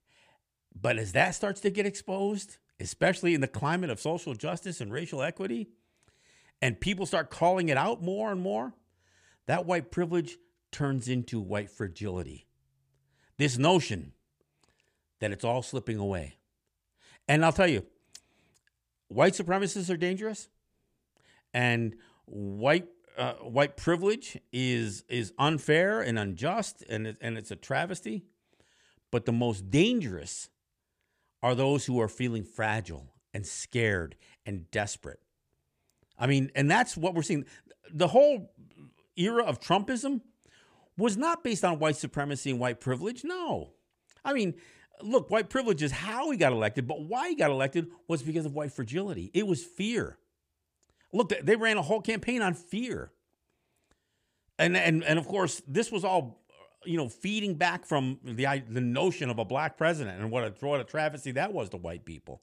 But as that starts to get exposed, especially in the climate of social justice and racial equity, and people start calling it out more and more, that white privilege turns into white fragility. This notion that it's all slipping away. And I'll tell you, white supremacists are dangerous. And white, uh, white privilege is, is unfair and unjust, and, it, and it's a travesty. But the most dangerous are those who are feeling fragile and scared and desperate. I mean, and that's what we're seeing. The whole era of Trumpism was not based on white supremacy and white privilege. No. I mean, look, white privilege is how he got elected, but why he got elected was because of white fragility, it was fear. Look, they ran a whole campaign on fear, and and and of course this was all, you know, feeding back from the the notion of a black president and what a what a travesty that was to white people.